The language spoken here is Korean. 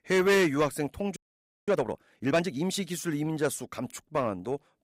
해외 유학생 통주와 더불어 일반직 임시 기술 이민자 수 감축 방안도.